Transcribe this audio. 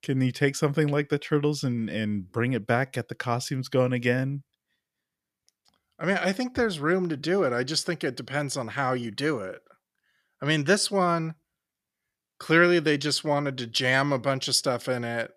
can you take something like the Turtles and and bring it back, at the costumes going again? I mean, I think there's room to do it. I just think it depends on how you do it. I mean, this one, clearly they just wanted to jam a bunch of stuff in it,